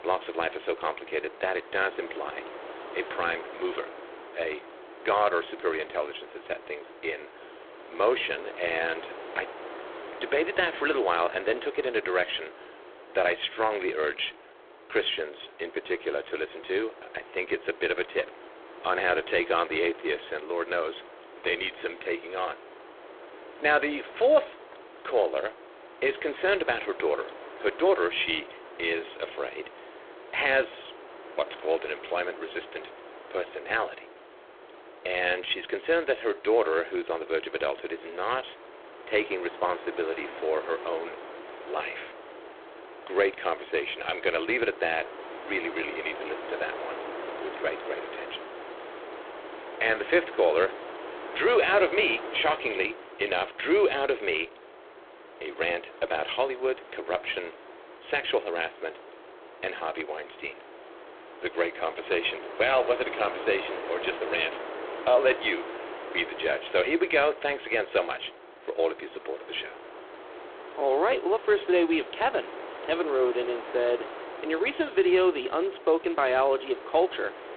blocks of life are so complicated that it does imply a prime mover, a god or superior intelligence that set things in motion and Debated that for a little while and then took it in a direction that I strongly urge Christians in particular to listen to. I think it's a bit of a tip on how to take on the atheists, and Lord knows they need some taking on. Now, the fourth caller is concerned about her daughter. Her daughter, she is afraid, has what's called an employment resistant personality. And she's concerned that her daughter, who's on the verge of adulthood, is not. Taking responsibility for her own life. Great conversation. I'm going to leave it at that. Really, really, you need to listen to that one with great, great attention. And the fifth caller drew out of me, shockingly enough, drew out of me a rant about Hollywood, corruption, sexual harassment, and Harvey Weinstein. It was a great conversation. Well, was it a conversation or just a rant? I'll let you be the judge. So here we go. Thanks again so much. For all of your support of the show. All right, well, up first today we have Kevin. Kevin wrote in and said In your recent video, The Unspoken Biology of Culture,